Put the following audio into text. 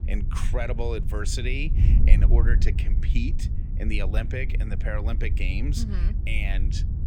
incredible adversity in order to compete in the Olympic and the Paralympic games mm-hmm. and